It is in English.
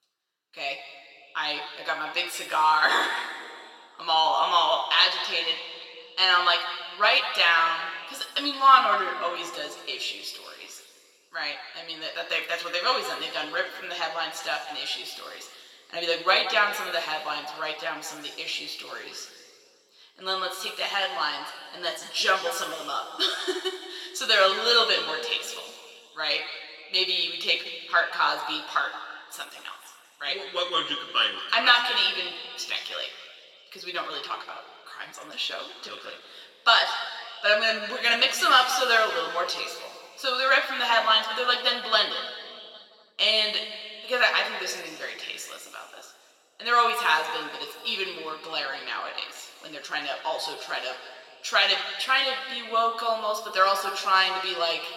Okay. I, I got my big cigar. I'm all I'm all agitated. And I'm like, write down because I mean Law and Order always does issue stories, right? I mean that, that they, that's what they've always done. They've done ripped from the headline stuff and issue stories. And I'd be like, write down some of the headlines, write down some of the issue stories, and then let's take the headlines and let's jumble some of them up, so they're a little bit more tasteful, right? Maybe we take part Cosby, part something else, right? What, what would you combine with? Cosby? I'm not going to even speculate because we don't really talk about crimes on this show typically. Okay. But, but I'm gonna we're gonna mix them up so they're a little more tasteful. So they're right from the headlines, but they're like then blended, and. Because I think there's something very tasteless about this, and there always has been, but it's even more glaring nowadays when they're trying to also try to try to try to be woke almost, but they're also trying to be like